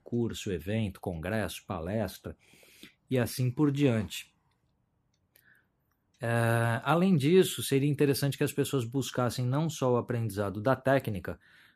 curso, evento, congresso, palestra e assim por diante. É, além disso, seria interessante que as pessoas buscassem não só o aprendizado da técnica,